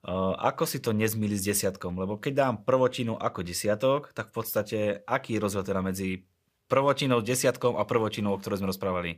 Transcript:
Uh, ako si to nezmíli s desiatkom? Lebo keď dám prvotinu ako desiatok, tak v podstate aký rozdiel teda medzi prvotinou, desiatkom a prvotinou, o ktorej sme rozprávali.